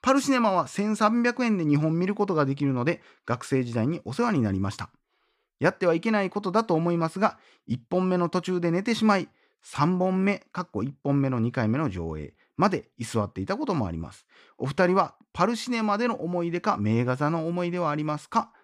パルシネマは1300円で2本見ることができるので学生時代にお世話になりましたやってはいけないことだと思いますが、一本目の途中で寝てしまい、三本目（括一本目の二回目の上映）まで居座っていたこともあります。お二人はパルシネまでの思い出か名画座の思い出はありますか